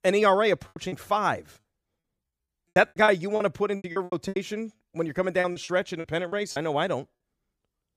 an ERA approaching five. Is that the guy you want to put into your rotation when you're coming down the stretch in a pennant race? I know I don't.